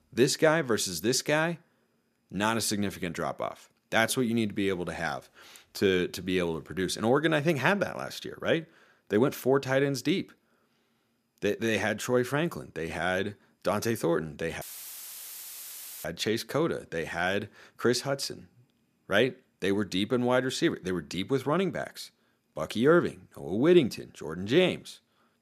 this guy versus this guy, not a significant drop-off. That's what you need to be able to have to, to be able to produce. And Oregon, I think, had that last year, right? They went four tight ends deep. They, they had Troy Franklin. They had Dante Thornton. They had Chase Coda. They had Chris Hudson, right? They were deep in wide receiver. They were deep with running backs. Bucky Irving, Noah Whittington, Jordan James.